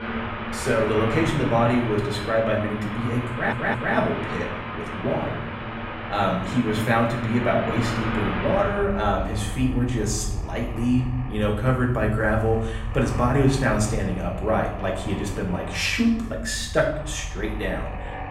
So the location of the body was described by many to be a gravel pit with water. Um, he was found to be about waist deep in water. Um, his feet were just slightly, you know, covered by gravel, but his body was found standing upright, like he had just been like shoomp, like stuck straight down.